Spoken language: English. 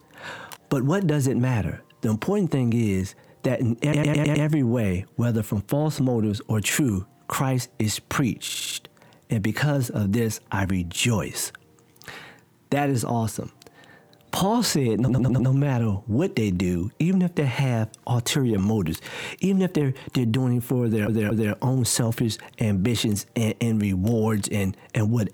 But what does it matter? The important thing is" That in every way, whether from false motives or true, Christ is preached. And because of this, I rejoice. That is awesome. Paul said no matter what they do, even if they have ulterior motives, even if they're, they're doing it for their own selfish ambitions and, and rewards and, and